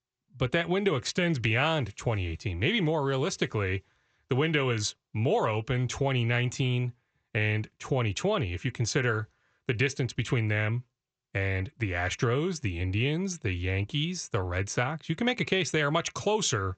but that window extends beyond 2018. Maybe more realistically, the window is more open 2019 and 2020. If you consider the distance between them and the Astros, the Indians, the Yankees, the Red Sox, you can make a case they are much closer